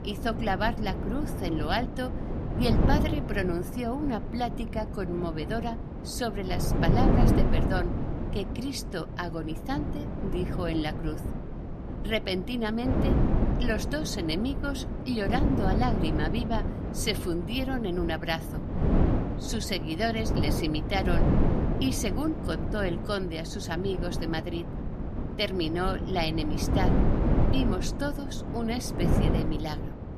Hizo clavar la cruz en lo alto, y el padre pronunció una plática conmovedora sobre las palabras de perdón que Cristo, agonizante, dijo en la cruz. Repentinamente los dos enemigos, llorando a lágrima viva, se fundieron en un abrazo. Sus seguidores les imitaron y, según contó el conde a sus amigos de Madrid, terminó la enemistad. Vimos todos una especie de milagro.